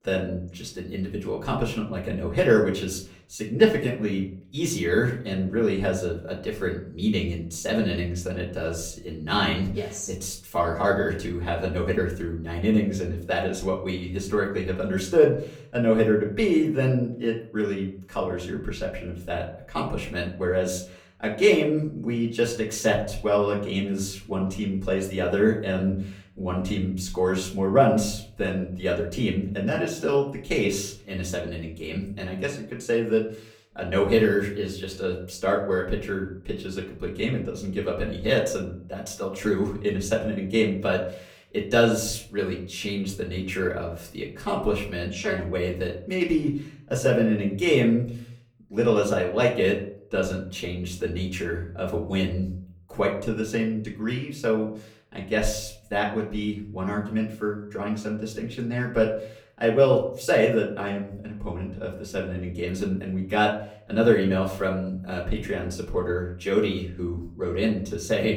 than just an individual accomplishment like a no-hitter which is significantly easier and really has a, a different meaning in seven innings than it does in nine yes it's far harder to have a no-hitter through nine innings and if that is what we historically have understood a no-hitter to be then it really colors your perception of that accomplishment whereas a game we just accept well a game is one team plays the other and one team scores more runs than the other team. And that is still the case in a seven inning game. And I guess you could say that a no hitter is just a start where a pitcher pitches a complete game and doesn't give up any hits. And that's still true in a seven inning game. But it does really change the nature of the accomplishment sure. in a way that maybe a seven inning game, little as I like it, doesn't change the nature of a win. Quite to the same degree. So, I guess that would be one argument for drawing some distinction there. But I will say that I am an opponent of the seven inning games. And, and we got another email from a Patreon supporter Jody, who wrote in to say